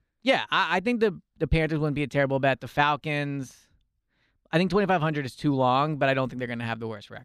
yeah, I, I think the the Panthers wouldn't be a terrible bet. The Falcons. I think twenty five hundred is too long, but I don't think they're going to have the worst